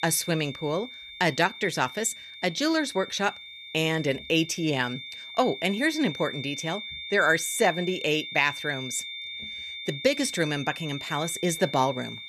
a swimming pool, a doctor's office, a jeweler's workshop, and an ATM. Oh, and here's an important detail there are 78 bathrooms. The biggest room in Buckingham Palace is the ballroom,